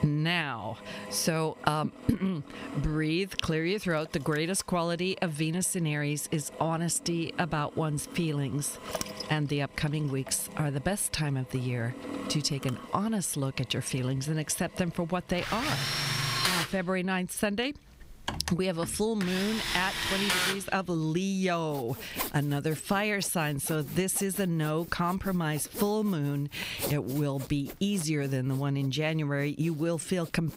now. So, um, breathe, clear your throat. The greatest quality of Venus and Aries is honesty about one's feelings. And the upcoming weeks are the best time of the year. To take an honest look at your feelings and accept them for what they are. And on February 9th, Sunday, we have a full moon at 20 degrees of Leo, another fire sign. So, this is a no compromise full moon. It will be easier than the one in January. You will feel